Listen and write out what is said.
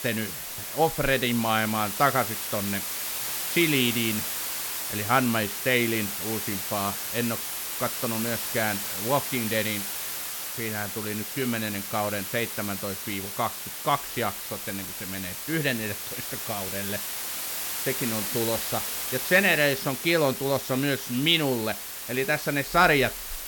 Offredin maailmaan takaisin tonne Shilidin, eli Hanmais Stailin uusimpaa. En ole katsonut myöskään Walking Deadin siinähän tuli nyt 10 kauden 17-22 jaksoa, ennen kuin se menee 11 kaudelle. Sekin on tulossa. Ja Generation Kill on tulossa myös minulle. Eli tässä ne sarjat,